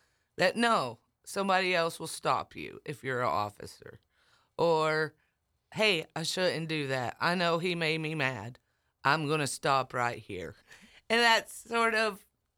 that no somebody else will stop you if you're an officer or Hey, I shouldn't do that. I know he made me mad. I'm going to stop right here. And that's sort of